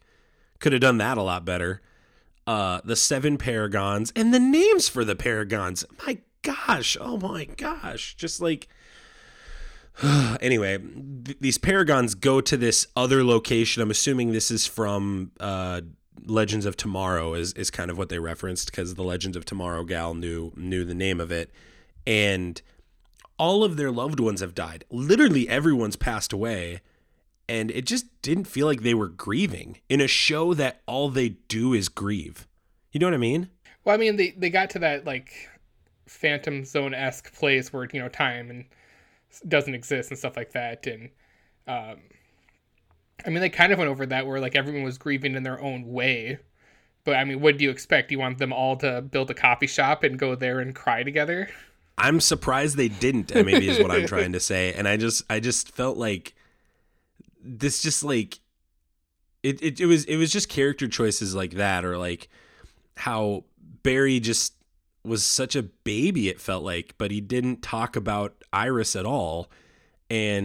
could have done that a lot better. Uh, the seven paragons and the names for the paragons. My gosh. Oh, my gosh. Just like anyway, th- these paragons go to this other location. I'm assuming this is from uh, Legends of Tomorrow is, is kind of what they referenced because the Legends of Tomorrow gal knew knew the name of it. And all of their loved ones have died. Literally, everyone's passed away. And it just didn't feel like they were grieving in a show that all they do is grieve. You know what I mean? Well, I mean they, they got to that like Phantom Zone esque place where, you know, time and doesn't exist and stuff like that. And um, I mean they kind of went over that where like everyone was grieving in their own way. But I mean, what do you expect? you want them all to build a coffee shop and go there and cry together? I'm surprised they didn't, I mean is what I'm trying to say. And I just I just felt like this just like it, it it was it was just character choices like that or like how Barry just was such a baby it felt like but he didn't talk about Iris at all